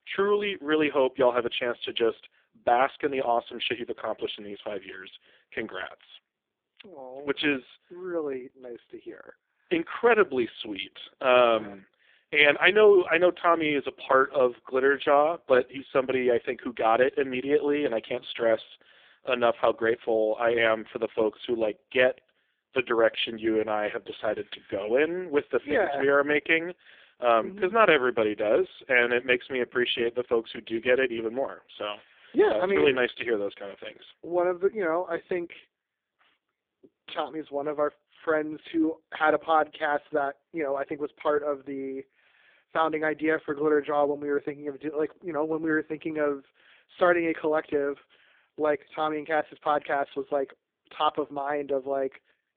Truly, really hope y'all have a chance to just bask in the awesome shit you've accomplished in these five years. Congrats. Oh, Which is really nice to hear. Incredibly sweet, um yeah. and I know I know Tommy is a part of Glitterjaw, but he's somebody I think who got it immediately. And I can't mm-hmm. stress enough how grateful I am for the folks who like get the direction you and I have decided to go in with the things yeah. we are making, because um, mm-hmm. not everybody does, and it makes me appreciate the folks who do get it even more. So yeah, uh, it's I mean, really nice to hear those kind of things. One of the, you know, I think. Tommy is one of our friends who had a podcast that you know I think was part of the founding idea for Glitter Jaw when we were thinking of doing like you know when we were thinking of starting a collective, like Tommy and Cass's podcast was like top of mind of like